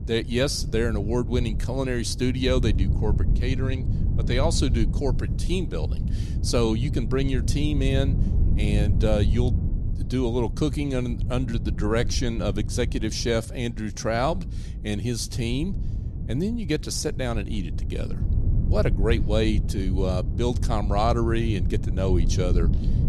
They're, yes, they're an award winning culinary studio. They do corporate catering, but they also do corporate team building. So you can bring your team in and uh, you'll. To do a little cooking under the direction of executive chef Andrew Traub and his team, and then you get to sit down and eat it together. What a great way to uh, build camaraderie and get to know each other